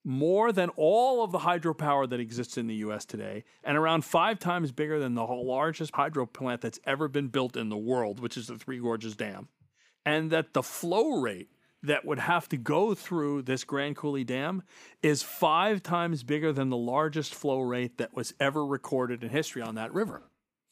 more than all of the hydropower that exists in the US today and around five times bigger than the largest hydro plant that's ever been built in the world, which is the Three Gorges Dam. And that the flow rate that would have to go through this Grand Coulee Dam is five times bigger than the largest flow rate that was ever recorded in history on that river.